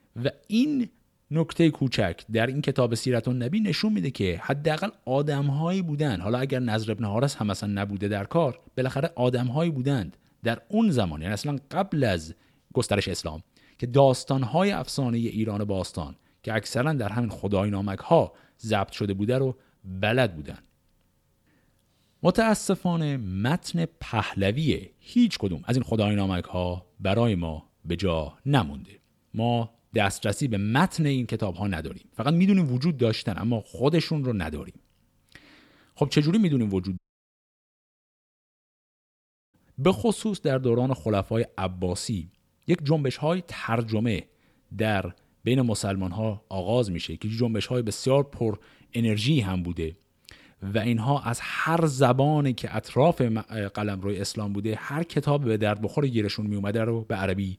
و این نکته کوچک در این کتاب سیرت نبی نشون میده که حداقل آدمهایی بودند حالا اگر نظر ابن هارس هم اصلا نبوده در کار بالاخره آدمهایی بودند در اون زمان یعنی اصلا قبل از گسترش اسلام که داستانهای افسانه ایران باستان که اکثرا در همین خدای نامک ها ضبط شده بوده رو بلد بودن متاسفانه متن پهلوی هیچ کدوم از این خدای نامک ها برای ما به جا نمونده ما دسترسی به متن این کتاب ها نداریم فقط میدونیم وجود داشتن اما خودشون رو نداریم خب چجوری میدونیم وجود به خصوص در دوران خلفای عباسی یک جنبش های ترجمه در بین مسلمان ها آغاز میشه که جنبش های بسیار پر انرژی هم بوده و اینها از هر زبانی که اطراف قلم روی اسلام بوده هر کتاب به درد بخور گیرشون میومده رو به عربی